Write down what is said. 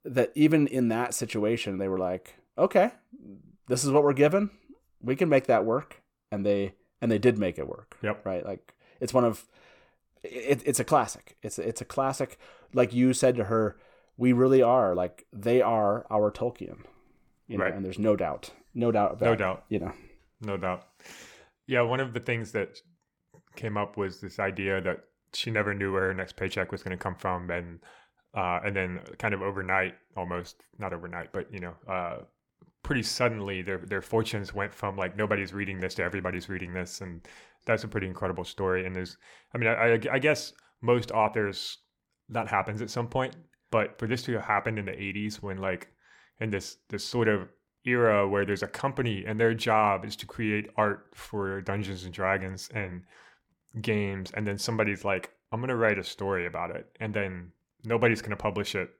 that even in that situation they were like, "Okay, this is what we're given. We can make that work." And they and they did make it work. Yep. Right. Like it's one of it, it's a classic. It's it's a classic. Like you said to her, we really are like they are our Tolkien. You know? Right. And there's no doubt, no doubt about, no doubt. You know, no doubt. Yeah. One of the things that came up with this idea that she never knew where her next paycheck was going to come from. And, uh, and then kind of overnight, almost not overnight, but you know, uh, pretty suddenly their, their fortunes went from like, nobody's reading this to everybody's reading this. And that's a pretty incredible story. And there's, I mean, I, I, I guess most authors that happens at some point, but for this to happen in the eighties, when like in this, this sort of era where there's a company and their job is to create art for dungeons and dragons and, Games and then somebody's like, "I'm gonna write a story about it," and then nobody's gonna publish it,